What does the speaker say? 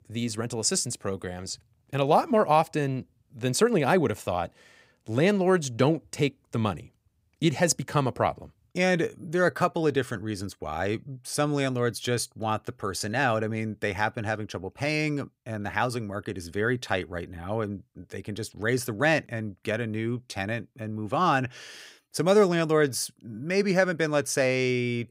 these rental assistance programs, and a lot more often than certainly I would have thought, landlords don't take the money. It has become a problem. And there are a couple of different reasons why. Some landlords just want the person out. I mean, they have been having trouble paying, and the housing market is very tight right now, and they can just raise the rent and get a new tenant and move on. Some other landlords maybe haven't been, let's say,